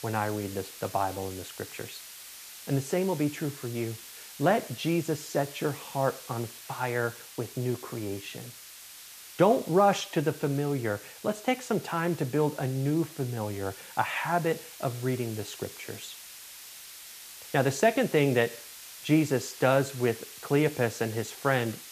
when I read this, the Bible and the scriptures. And the same will be true for you. Let Jesus set your heart on fire with new creation. Don't rush to the familiar. Let's take some time to build a new familiar, a habit of reading the scriptures. Now, the second thing that Jesus does with Cleopas and his friend